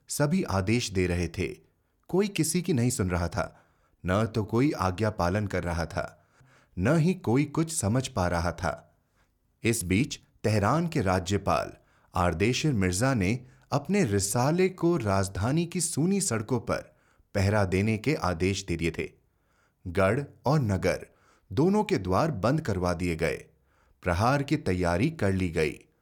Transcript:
सभी आदेश दे रहे थे कोई किसी की नहीं सुन रहा था न तो कोई आज्ञा पालन कर रहा था न ही कोई कुछ समझ पा रहा था इस बीच तेहरान के राज्यपाल आर्देशिर मिर्जा ने अपने रिसाले को राजधानी की सूनी सड़कों पर पहरा देने के आदेश दे दिए थे गढ़ और नगर दोनों के द्वार बंद करवा दिए गए प्रहार की तैयारी कर ली गई